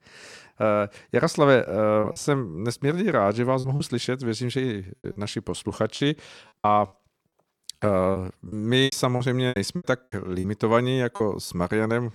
Uh, Jaroslave, uh, jsem nesmírně rád, že vás mohu slyšet. Věřím, že i naši posluchači a. My samozřejmě nejsme tak limitovaní jako s Marianem,